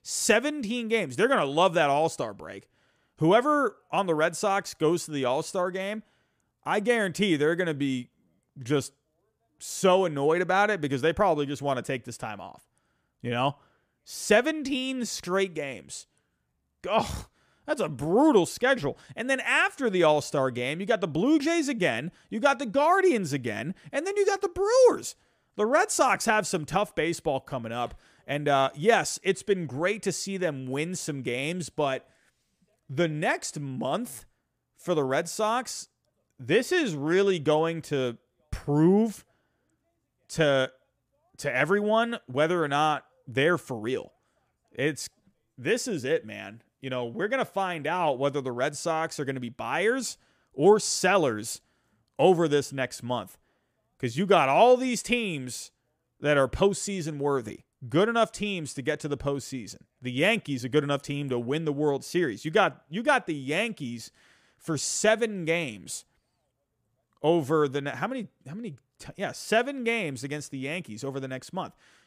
17 games. They're going to love that All Star break. Whoever on the Red Sox goes to the All Star game, I guarantee they're going to be just so annoyed about it because they probably just want to take this time off, you know? 17 straight games. Oh, that's a brutal schedule. And then after the All Star game, you got the Blue Jays again. You got the Guardians again. And then you got the Brewers. The Red Sox have some tough baseball coming up. And uh, yes, it's been great to see them win some games. But the next month for the Red Sox, this is really going to prove to, to everyone whether or not. They're for real. It's this is it, man. You know we're gonna find out whether the Red Sox are gonna be buyers or sellers over this next month, because you got all these teams that are postseason worthy, good enough teams to get to the postseason. The Yankees a good enough team to win the World Series. You got you got the Yankees for seven games over the how many how many yeah seven games against the Yankees over the next month.